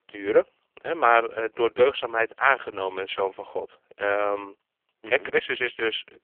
hè, maar uh, door deugdzaamheid aangenomen zoon van God... Um, Hè, Christus is dus,